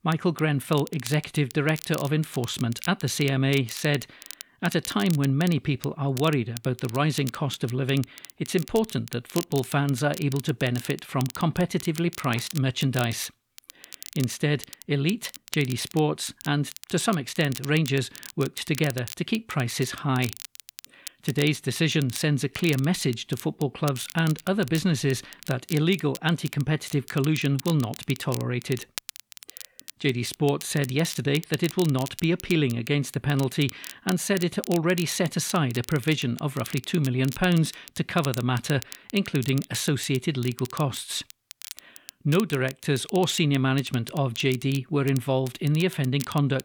Michael Grenfell, Executive Director of Enforcement at the CMA, said, At a time when many people are worried about the rising cost of living, it's important that football fans are able to benefit from competitively priced merchandise. Instead, Elite, JD Sports, and to some extent Rangers, worked together to keep prices high. Today's decision sends a clear message to football clubs and other businesses that illegal anti competitive collusion will not be tolerated. JD Sports said yesterday that it will not be appealing against the penalty and said it already set aside a provision of roughly £2 million to cover the matter, including associated legal costs no directors or senior management of JD were involved in the offending